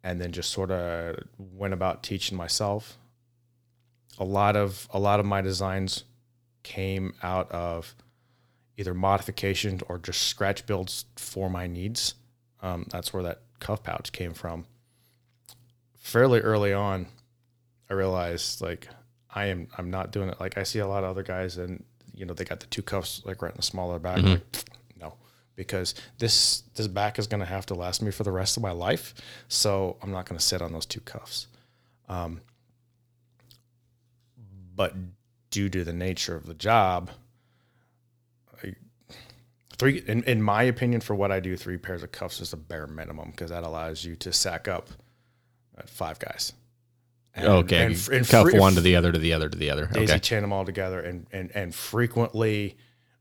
and then just sort of went about teaching myself. A lot of a lot of my designs came out of either modifications or just scratch builds for my needs. Um, that's where that cuff pouch came from. Fairly early on, I realized like I am I'm not doing it. Like I see a lot of other guys and. You know they got the two cuffs like right in the smaller back mm-hmm. like, pfft, no because this this back is gonna have to last me for the rest of my life so I'm not gonna sit on those two cuffs. Um but due to the nature of the job I, three in, in my opinion for what I do three pairs of cuffs is the bare minimum because that allows you to sack up five guys. And, okay. And, and, and Cuff fre- one to the other, to the other, to the other. Okay. Chain them all together. And, and, and frequently